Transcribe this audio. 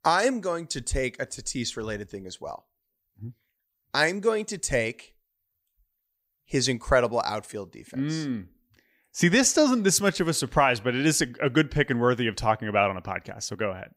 I am going to take a Tatis-related thing as well i'm going to take his incredible outfield defense mm. see this doesn't this much of a surprise but it is a, a good pick and worthy of talking about on a podcast so go ahead